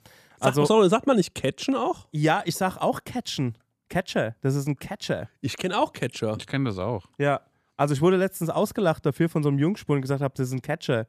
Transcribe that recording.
Sag, also, sagt man nicht catchen auch? Ja, ich sag auch catchen. Catcher. Das ist ein Catcher. Ich kenne auch Catcher. Ich kenne das auch. Ja. Also, ich wurde letztens ausgelacht dafür von so einem Jungspulen und gesagt habe, das ist ein Catcher.